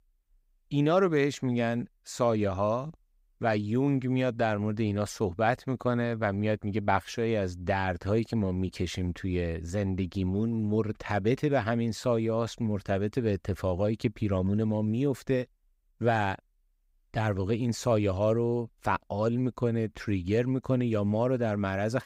اینا رو بهش میگن سایه ها و یونگ میاد در مورد اینا صحبت میکنه و میاد میگه بخشهایی از درد هایی که ما میکشیم توی زندگیمون مرتبط به همین سایه مرتبط به اتفاقایی که پیرامون ما میفته و در واقع این سایه ها رو فعال میکنه تریگر میکنه یا ما رو در معرض